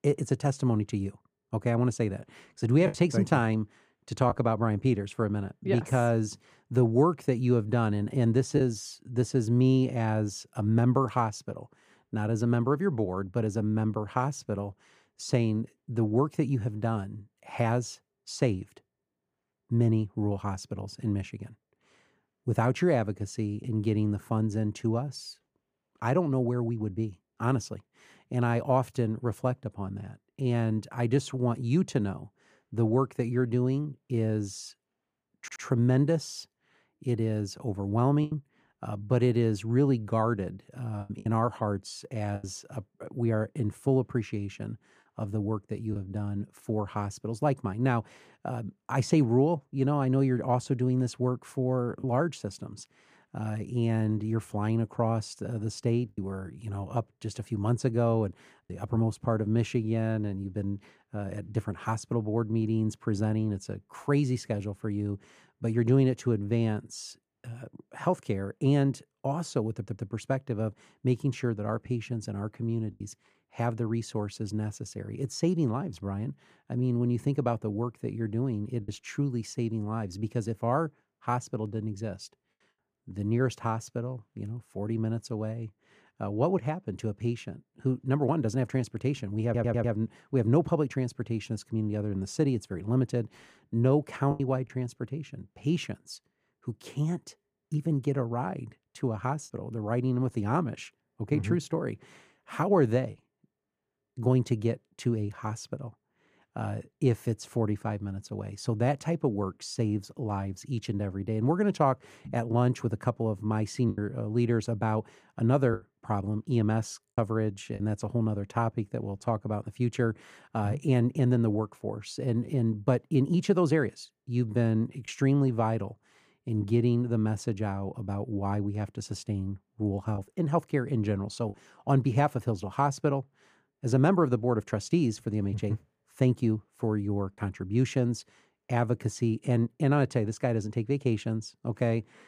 it, it's a testimony to you. okay, i want to say that. so do we have to take Thank some time you. to talk about brian peters for a minute? Yes. because the work that you have done and and this is this is me as a member hospital, not as a member of your board, but as a member hospital, saying the work that you have done has saved many rural hospitals in Michigan without your advocacy in getting the funds into us I don't know where we would be honestly and I often reflect upon that and I just want you to know the work that you're doing is tremendous it is overwhelming uh, but it is really guarded um, in our hearts as a, we are in full appreciation of the work that you have done for hospitals like mine. Now, uh, I say rule, you know, I know you're also doing this work for large systems uh, and you're flying across the state. You were, you know, up just a few months ago in the uppermost part of Michigan and you've been uh, at different hospital board meetings presenting. It's a crazy schedule for you, but you're doing it to advance. Uh, healthcare, and also with the perspective of making sure that our patients and our communities have the resources necessary. It's saving lives, Brian. I mean, when you think about the work that you're doing, it is truly saving lives. Because if our hospital didn't exist, the nearest hospital, you know, 40 minutes away, uh, what would happen to a patient who, number one, doesn't have transportation? We have n- we have no public transportation as community other than the city. It's very limited. No countywide transportation. Patients who can't even get a ride to a hospital they're riding in with the amish okay mm-hmm. true story how are they going to get to a hospital uh, if it's 45 minutes away so that type of work saves lives each and every day and we're going to talk at lunch with a couple of my senior uh, leaders about another problem ems coverage and that's a whole other topic that we'll talk about in the future uh, mm-hmm. and and then the workforce and and but in each of those areas you've been extremely vital in getting the message out about why we have to sustain rural health and healthcare in general. So, on behalf of Hillsdale Hospital, as a member of the Board of Trustees for the MHA, mm-hmm. thank you for your contributions. Advocacy and, and I'll tell you, this guy doesn't take vacations. Okay.